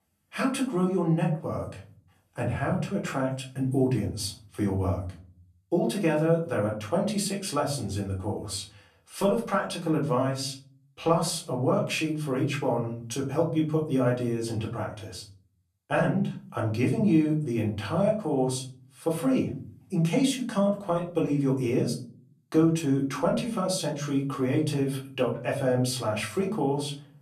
how to grow your network, and how to attract an audience for your work. Altogether, there are 26 lessons in the course, full of practical advice, plus a worksheet for each one to help you put the ideas into practice. And I'm giving you the entire course for free. In case you can't quite believe your ears, go to 21stcenturycreative.fm slash freecourse